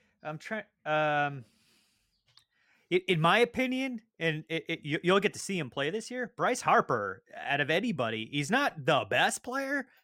I'm trying. Um. In my opinion, and it, it, you'll get to see him play this year, Bryce Harper, out of anybody, he's not the best player.